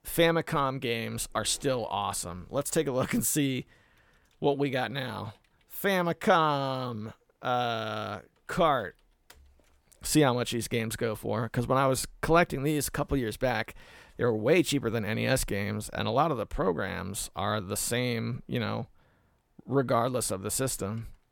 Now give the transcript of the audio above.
Famicom games are still awesome. Let's take a look and see what we got now. Famicom uh cart. See how much these games go for, because when I was collecting these a couple years back, they were way cheaper than NES games, and a lot of the programs are the same, you know, regardless of the system.